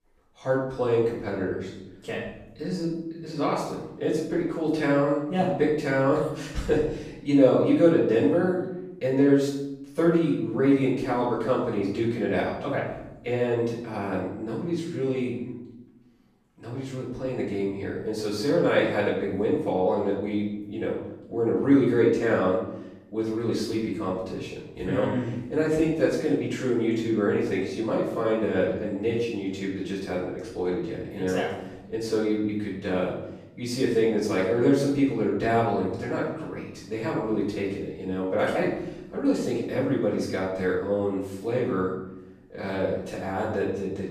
hard playing competitors. Okay. This is a, this is Austin. It's a pretty cool town. Yeah, big town. you know, you go to Denver, and there's thirty radiant caliber companies duking it out. Okay, and um, nobody's really nobody's really playing the game here. And so Sarah and I had a big windfall, and that we you know we're in a really great town with really sleepy competition you know hmm. and i think that's going to be true in youtube or anything because you might find a, a niche in youtube that just has not been exploited yet you know exactly and so you, you could uh, you see a thing that's like or there's some people that are dabbling but they're not great they haven't really taken it you know but okay. I, I, I really think everybody's got their own flavor uh, to add that, that, that